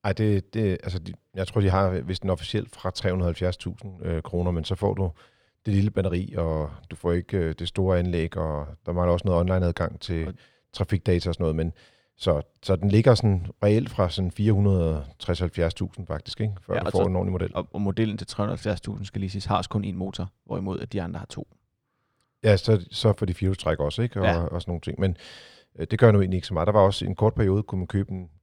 Ej, det, det altså, de, jeg tror, de har vist den er officielt fra 370.000 øh, kroner, men så får du det lille batteri, og du får ikke øh, det store anlæg, og der mangler også noget online-adgang til okay. trafikdata og sådan noget, men så, så den ligger sådan reelt fra sådan 470.000 faktisk, ikke, før ja, du får så, en ordentlig model. Og modellen til 370.000 skal lige siges, har også kun én motor, hvorimod at de andre har to. Ja, så, så får de fire også ja. også, og sådan nogle ting, men øh, det gør nu egentlig ikke så meget. Der var også i en kort periode kunne man købe en,